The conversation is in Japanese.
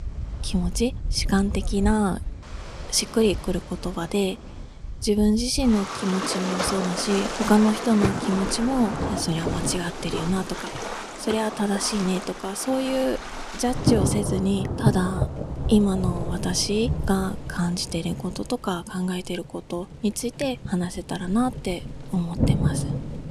気持ち主観的なしっくりくる言葉で、自分自身の気持ちもそうだし、他の人の気持ちも、いや、それは間違ってるよな、とか、それは正しいね、とか、そういうジャッジをせずに、ただ、今の私が感じていることとか考えていることについて話せたらなって思ってます